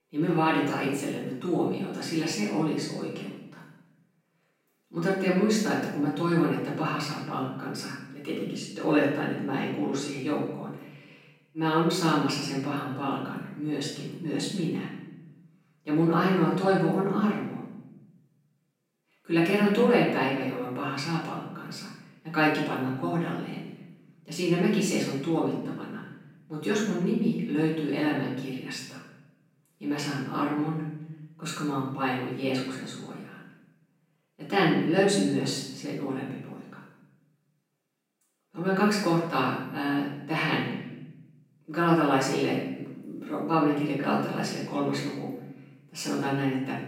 niin me vaaditaan itsellemme tuomiota, sillä se olisi oikeutta. Mutta te muistaa, että kun mä toivon, että paha saa palkkansa, ja tietenkin sitten olettaen, että mä en kuulu siihen joukkoon, mä oon saamassa sen pahan palkan myöskin, myös minä. Ja mun ainoa toivo on armo. Kyllä kerran tulee päivä, jolloin paha saa palkkansa, ja kaikki pannaan kohdalleen, ja siinä mäkin seison tuomittavana, mutta jos mun nimi löytyy elämän kirjasta, niin mä saan armon, koska mä oon painunut Jeesuksen suojaan. Ja tämän löysi myös se nuorempi poika. Mä luen kaksi kohtaa ää, tähän Galatalaisille, Baavlen kirja Galatalaisille kolmas luku. Tässä sanotaan näin, että